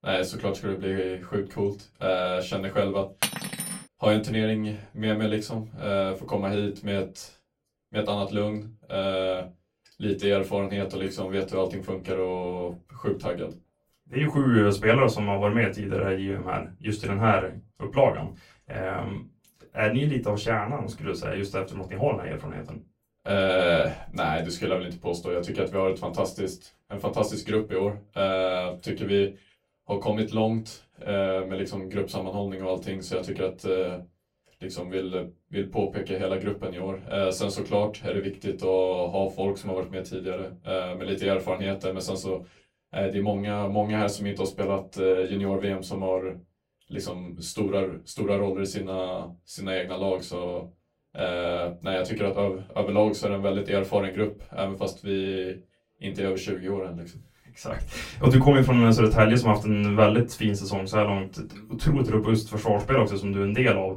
Nej, såklart ska det bli sjukt coolt. Eh, känner själv att, har jag en turnering med mig liksom, eh, får komma hit med ett, med ett annat lugn, eh, lite erfarenhet och liksom vet hur allting funkar och sjukt taggad. Det är ju sju spelare som har varit med tidigare i GM här, just i den här upplagan. Eh, är ni lite av kärnan skulle du säga, just eftersom att ni har den här erfarenheten? Eh, nej, det skulle jag väl inte påstå. Jag tycker att vi har ett fantastiskt, en fantastisk grupp i år. Jag eh, tycker vi har kommit långt eh, med liksom gruppsammanhållning och allting, så jag tycker att, eh, liksom vill, vill påpeka hela gruppen i år. Eh, sen såklart är det viktigt att ha folk som har varit med tidigare eh, med lite erfarenheter, men sen så det är många, många här som inte har spelat junior-VM som har liksom stora, stora roller i sina, sina egna lag. Så, eh, nej, jag tycker att ö- överlag så är det en väldigt erfaren grupp, även fast vi inte är över 20 år än. Liksom. Exakt. Och du kommer från Södertälje som har haft en väldigt fin säsong så här långt. Ett otroligt robust försvarsspel också som du är en del av.